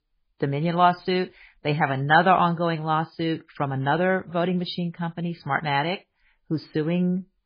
Dominion lawsuit. They have another ongoing lawsuit from another voting machine company, Smartmatic, who's suing